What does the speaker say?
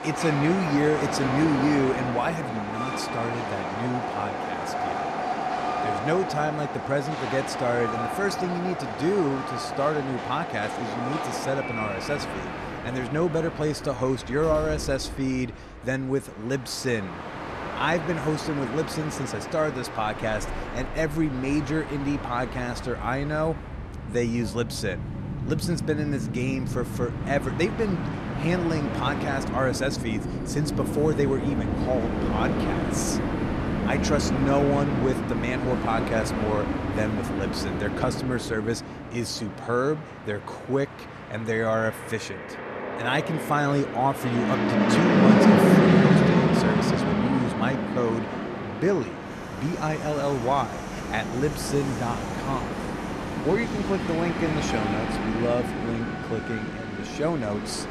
It's a new year, it's a new you. And why have you not started that new podcast yet? There's no time like the present to get started. And the first thing you need to do to start a new podcast is you need to set up an RSS feed. And there's no better place to host your RSS feed than with Libsyn. I've been hosting with Libsyn since I started this podcast. And every major indie podcaster I know, they use Libsyn. Libsyn's been in this game for forever. They've been handling podcast RSS feeds since before they were even called podcasts. I trust no one with the Manhor podcast more than with Libsyn. Their customer service is superb, they're quick, and they are efficient. And I can finally offer you up to two months of free hosting services when you use my code BILLY, B I L L Y, at Libsyn.com. Or you can click the link in the show notes. We love link clicking in the show notes.